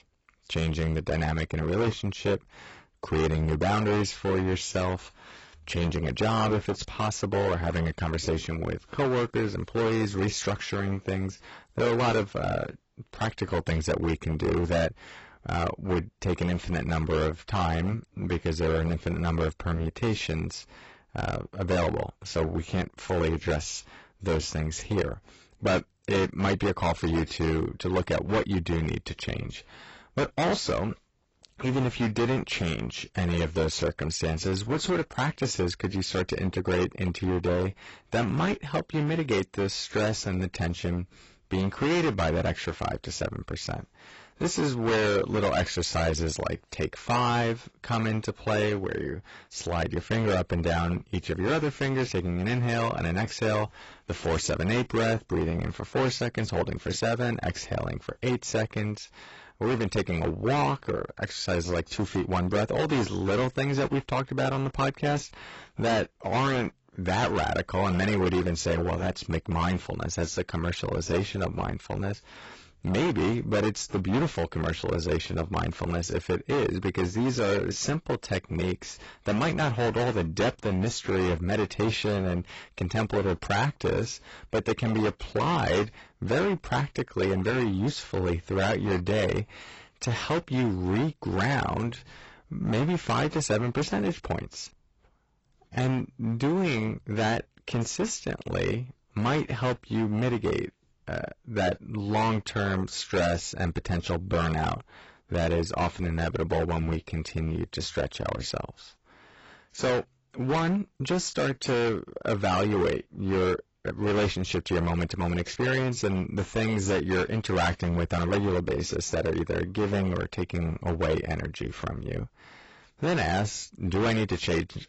changing the dynamic in a relationship creating new boundaries for yourself changing a job if it's possible or having a conversation with coworkers employees restructuring things there are a lot of uh, practical things that we can do that uh, would take an infinite number of time because there are an infinite number of permutations uh, available so we can't fully address those things here but it might be a call for you to to look at what you do need to change but also even if you didn't change any of those circumstances, what sort of practices could you start to integrate into your day that might help you mitigate the stress and the tension being created by that extra 5 to 7%? This is where little exercises like take five come into play, where you slide your finger up and down each of your other fingers, taking an inhale and an exhale, the four, seven, eight breath, breathing in for four seconds, holding for seven, exhaling for eight seconds, or even taking a walk or exercises like two feet, one breath. All these little things that we've talked about on the podcast that aren't that radical and many would even say, well, that's make mindfulness. that's the commercialization of mindfulness. Maybe, but it's the beautiful commercialization of mindfulness if it is because these are simple techniques that might not hold all the depth and mystery of meditation and contemplative practice, but they can be applied very practically and very usefully throughout your day to help you reground maybe five to seven percentage points. And doing that consistently might help you mitigate uh, that long term stress and potential burnout that is often inevitable when we continue to stretch ourselves. So, one, just start to evaluate your relationship to your moment to moment experience and the things that you're interacting with on a regular basis that are either giving or taking away energy from you. Then ask, do I need to change